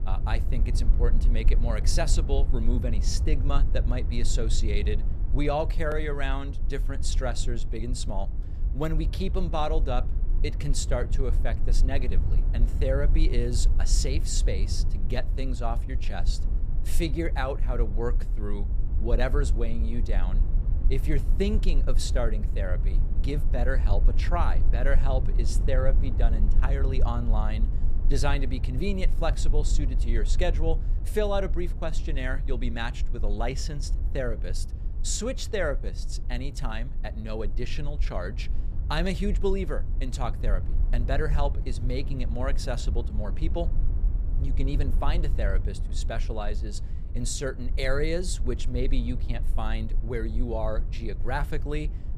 Uh, I think it's important to make it more accessible, remove any stigma that might be associated. We all carry around different stressors, big and small. When we keep them bottled up, it can start to affect us negatively. And therapy is a safe space to get things off your chest figure out how to work through whatever's weighing you down. If you're thinking of starting therapy, give BetterHelp a try. BetterHelp is therapy done entirely online, designed to be convenient, flexible, suited to your schedule. Fill out a brief questionnaire, you'll be matched with a licensed therapist. Switch therapists anytime at no additional charge. I'm a huge believer in talk therapy, and BetterHelp is making it more accessible to more people you can even find a therapist who specializes in certain areas which maybe you can't find where you are geographically